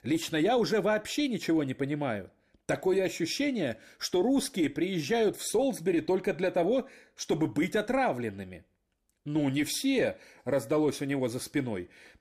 Лично я уже вообще ничего не понимаю. Такое ощущение, что русские приезжают в Солсбери только для того, чтобы быть отравленными. Ну, не все, раздалось у него за спиной.